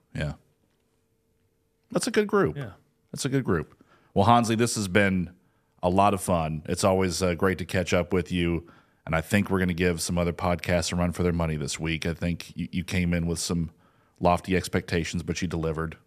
Yeah. That's a good group. Yeah. That's a good group. Well, Hansley, this has been a lot of fun. It's always uh, great to catch up with you. And I think we're gonna give some other podcasts a run for their money this week. I think you, you came in with some lofty expectations, but you delivered